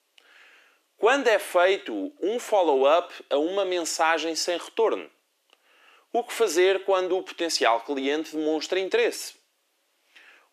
Quando é feito um follow-up a uma mensagem sem retorno? O que fazer quando o potencial cliente demonstra interesse?